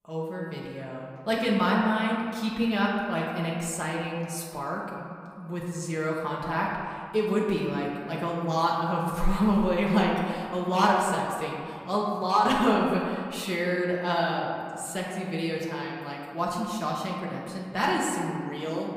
over video." Like in my mind, keeping up like an exciting spark with zero contact, it would be like like a lot of probably like a lot of sexting, a lot of shared uh Sexy video time, like watching Shawshank Redemption. That is some real